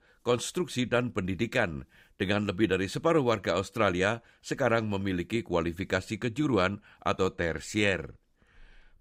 konstruksi, dan pendidikan. Dengan lebih dari separuh warga Australia sekarang memiliki kualifikasi kejuruan atau tersier.